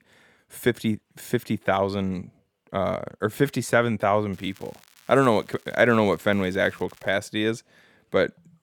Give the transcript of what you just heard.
50 50,000 uh or 57,000 people i don't know what i don't know what Fenway's actual capacity is but